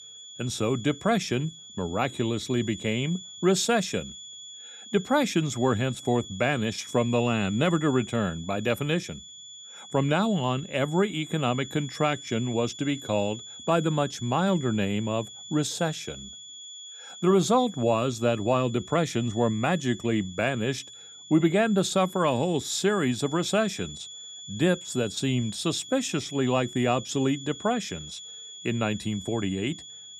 and so depression miraculously became recession. Depressions were henceforth banished from the land, never to return, by definition. From now on, every economic contraction was to be called by the much milder name of recession. The result was that while depressions were magically banished, we began to suffer a whole series of recessions, dips that seemed suspiciously like the obsolete depressions, in 1948,